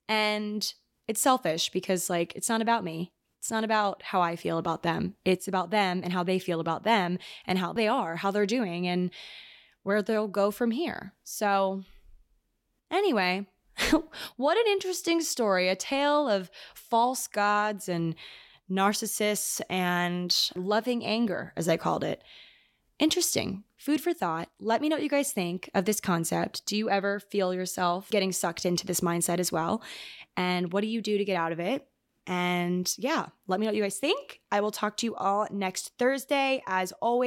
And it's selfish because, like, it's not about me. It's not about how I feel about them. It's about them and how they feel about them and how they are, how they're doing, and where they'll go from here. So, anyway, what an interesting story a tale of false gods and. Narcissists and loving anger, as I called it. Interesting. Food for thought. Let me know what you guys think of this concept. Do you ever feel yourself getting sucked into this mindset as well? And what do you do to get out of it? And yeah, let me know what you guys think. I will talk to you all next Thursday. As